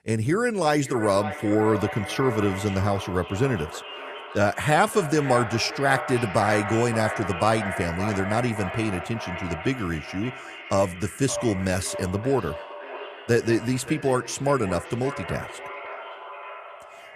And herein lies the rub for the conservatives in the House of Representatives. Uh, half of them are distracted by going after the Biden family, and they're not even paying attention to the bigger issue of the fiscal mess and the border. The, the, these people aren't smart enough to multitask.